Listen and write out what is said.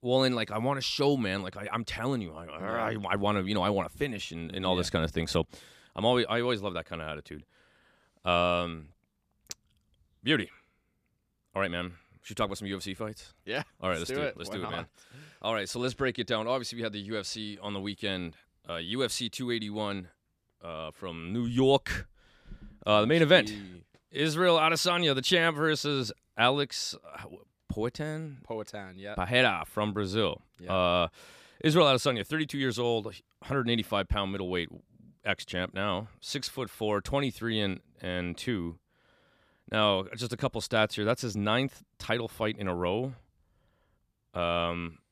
well, and like, I want to show man, like I, I'm telling you, I, I, I want to, you know, I want to finish and, and all yeah. this kind of thing. So I'm always, I always love that kind of attitude. Um, beauty. All right, man. Should we talk about some UFC fights? Yeah. All right, let's do, let's do it. it. Let's Why do not? it, man. All right, so let's break it down. Obviously, we had the UFC on the weekend. Uh, UFC 281 uh, from New York. Uh, the main event Israel Adesanya, the champ versus Alex Poetan? Poetan, yeah. Pahera from Brazil. Yeah. Uh, Israel Adesanya, 32 years old, 185 pound middleweight, ex champ now, six 6'4, 23 and, and 2. Now, just a couple stats here. That's his ninth title fight in a row. Um,